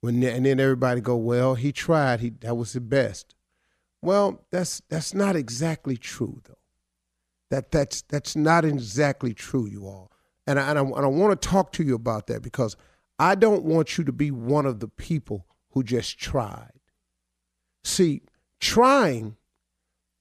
When, and then everybody go, well, he tried. He that was the best. Well, that's that's not exactly true though. That that's that's not exactly true, you all. And I and I, I want to talk to you about that because I don't want you to be one of the people who just tried. See, trying.